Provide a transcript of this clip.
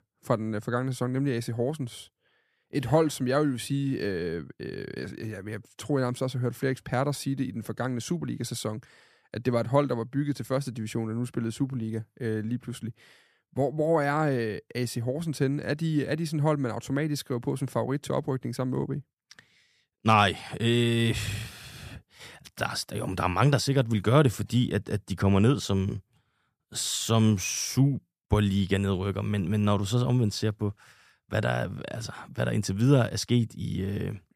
fra den øh, forgangne sæson, nemlig AC Horsens. Et hold, som jeg vil sige, øh, øh, jeg, jeg, jeg tror, jeg jeg har hørt flere eksperter sige det i den forgangne Superliga-sæson, at det var et hold, der var bygget til 1. division, og nu spillede Superliga øh, lige pludselig. Hvor hvor er AC Horsens til? Er de er de sådan hold, man automatisk skriver på som favorit til oprykning sammen med OB? Nej, øh, der, jo, der er mange der sikkert vil gøre det fordi at, at de kommer ned som som Superliga nedrykker, men men når du så omvendt ser på hvad der er, altså hvad der indtil videre er sket i,